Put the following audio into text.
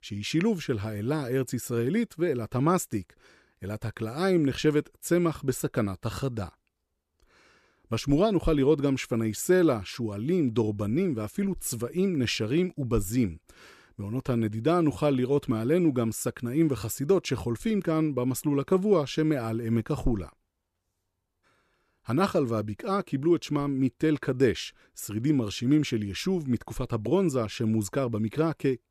שהיא שילוב של האלה הארץ-ישראלית ואלת המסטיק. אלת הקלעיים נחשבת צמח בסכנת החדה. בשמורה נוכל לראות גם שפני סלע, שועלים, דורבנים ואפילו צבעים נשרים ובזים. בעונות הנדידה נוכל לראות מעלינו גם סכנאים וחסידות שחולפים כאן במסלול הקבוע שמעל עמק החולה. הנחל והבקעה קיבלו את שמם מתל קדש, שרידים מרשימים של יישוב מתקופת הברונזה שמוזכר במקרא